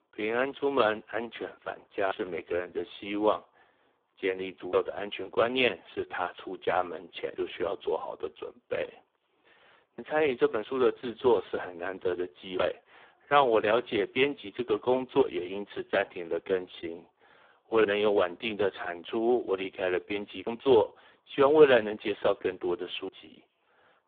平安出门，安全返家，是每个人的希望。建立足够的安全观念，是他出家门前就需要做好的准备。参与这本书的制作是很难得的机会，让我了解编辑这个工作，也因此暂停了更新。为了能有稳定的产出，我离开了编辑工作，希望未来能介绍更多的书籍